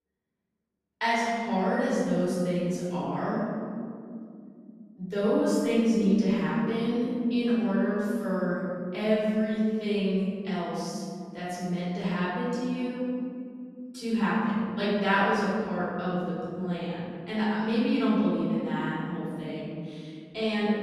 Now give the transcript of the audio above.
as hard as those things are, those things need to happen in order for everything. Else that's meant to happen to you to happen. Like that was a part of the plan. And maybe you don't believe in that whole thing. And